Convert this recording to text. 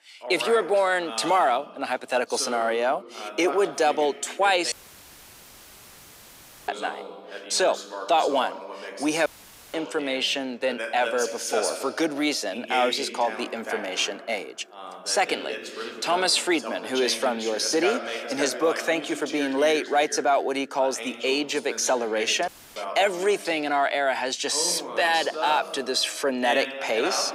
If you were born tomorrow, in a hypothetical scenario, it would double twice that night. So, thought one. We have information than ever before. For good reason, ours is called the information age. Secondly, Thomas Friedman, who is from your city, in his book, Thank You for Being Late, writes about what he calls the age of acceleration. Everything in our era has just sped up to this frenetic pace.